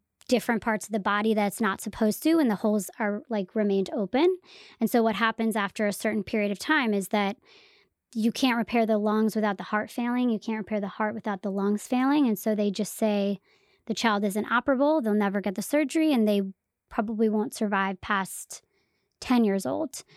Different parts of the body that's not supposed to, and the holes are like remained open. And so, what happens after a certain period of time is that you can't repair the lungs without the heart failing. You can't repair the heart without the lungs failing. And so, they just say the child isn't operable, they'll never get the surgery, and they probably won't survive past 10 years old.